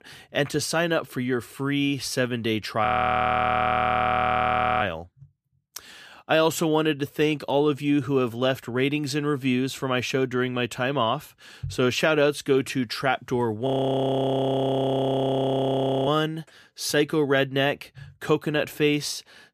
and to sign up for your free seven day trial. I also wanted to thank all of you who have left ratings and reviews for my show during my time off. So shout-outs go to Trapdoor 1, Psycho Redneck, Coconut Face,